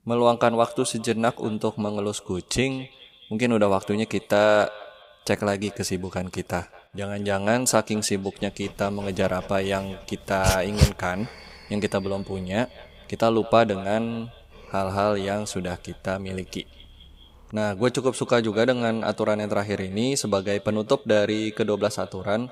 meluangkan waktu sejenak untuk mengelus kucing mungkin udah waktunya kita cek lagi kesibukan kita jangan-jangan saking sibuknya kita mengejar apa yang kita inginkan yang kita belum punya kita lupa dengan hal-hal yang sudah kita miliki nah gue cukup suka juga dengan aturan yang terakhir ini sebagai penutup dari ke-12 aturan